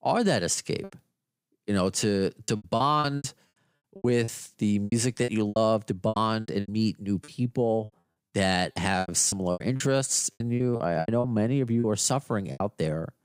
are that escape, you know, to to bond with the music that you love, to bond and meet new people that have similar interests in you. I, I know many of you are suffering out there.